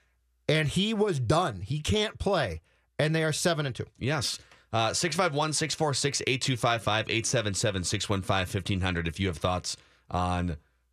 and he was done. He can't play, and they are seven and two. Yes, uh, 651-646-8255, six five one six four six eight two five five eight seven seven six one five fifteen hundred. If you have thoughts on